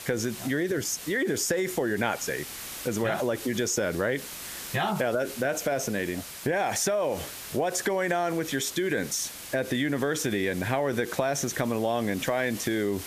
yeah. you're either you're either safe or you're not safe as well, yeah. like you just said, right? Yeah. Yeah, that that's fascinating. Yeah, so what's going on with your students at the university and how are the classes coming along and trying to